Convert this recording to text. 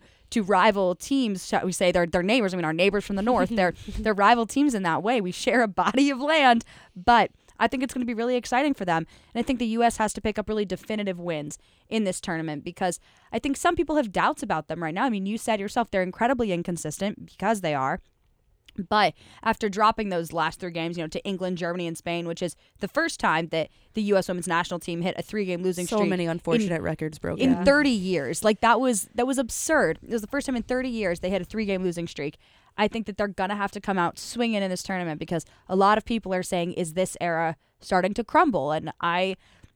two rival teams Shall we say they're, they're neighbors I mean our neighbors from the north they're they're rival teams in that way we share a body of land but I think it's going to be really exciting for them and I think the U.S. has to pick up really definitive wins in this tournament because I think some people have doubts about them right now I mean you said yourself they're incredibly inconsistent because they are but after dropping those last three games you know to england germany and spain which is the first time that the us women's national team hit a three game losing so streak so many unfortunate in, records broke in yeah. 30 years like that was that was absurd it was the first time in 30 years they had a three game losing streak i think that they're going to have to come out swinging in this tournament because a lot of people are saying is this era starting to crumble and i